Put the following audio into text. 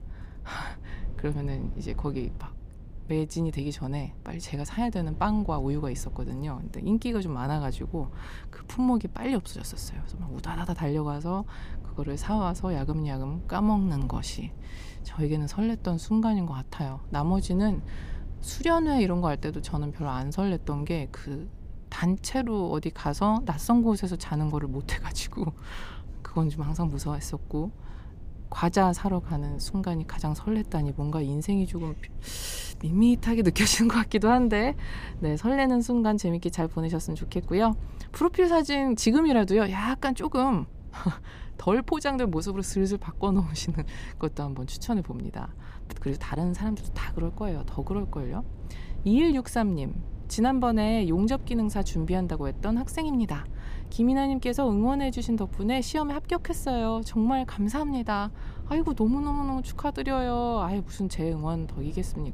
그러면은 이제 거기 막 매진이 되기 전에 빨리 제가 사야 되는 빵과 우유가 있었거든요 근데 인기가 좀 많아가지고 그 품목이 빨리 없어졌었어요 그래서 막 우다다다 달려가서 그거를 사와서 야금야금 까먹는 것이 저에게는 설렜던 순간인 것 같아요 나머지는 수련회 이런 거할 때도 저는 별로 안 설렜던 게그 단체로 어디 가서 낯선 곳에서 자는 거를 못해가지고 그건 좀 항상 무서워했었고 과자 사러 가는 순간이 가장 설렜다니 뭔가 인생이 조금 밋밋하게 느껴지는 것 같기도 한데 네 설레는 순간 재밌게 잘 보내셨으면 좋겠고요. 프로필 사진 지금이라도 요 약간 조금 덜 포장된 모습으로 슬슬 바꿔놓으시는 것도 한번 추천해 봅니다. 그리고 다른 사람들도 다 그럴 거예요. 더 그럴걸요. 2163님. 지난번에 용접기능사 준비한다고 했던 학생입니다. 김이나님께서 응원해주신 덕분에 시험에 합격했어요. 정말 감사합니다. 아이고, 너무너무너무 축하드려요. 아예 무슨 제 응원